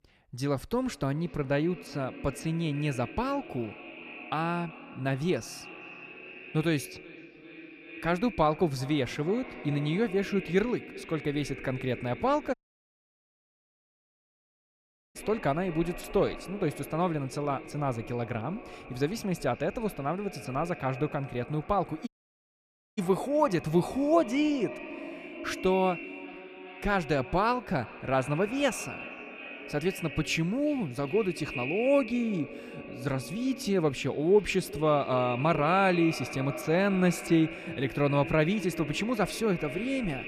Дело в том, что они продаются по цене не за палку, а на вес. Ну, то есть каждую палку взвешивают, и на нее вешают ярлык. Сколько весит конкретная палка, столько она и будет стоить. Ну, то есть установлена цена за килограмм, и в зависимости от этого устанавливается цена за каждую конкретную палку. И выходит, выходит, что каждая палка разного веса. Соответственно, почему за годы технологий, развития вообще общества, морали, системы ценностей, электронного правительства, почему за все это время